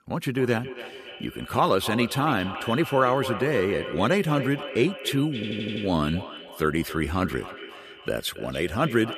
Won't you do that? You can call us anytime, 24 hours a day, at 1 800 821 3300. That's 1 800